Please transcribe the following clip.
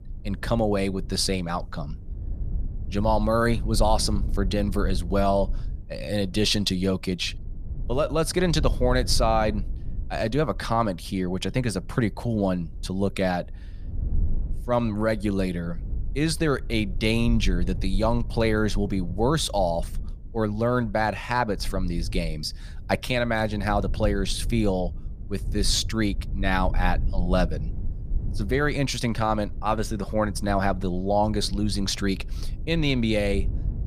and come away with the same outcome. Jamal Murray was awesome for Denver as well, in addition to Jokic. But let, let's get into the Hornets side. I, I do have a comment here, which I think is a pretty cool one to look at from regulator. Is there a danger that the young players will be worse off or learn bad habits from these games? I can't imagine how the players feel with this streak now at eleven. It's a very interesting comment. Obviously, the Hornets now have the longest losing streak in the NBA,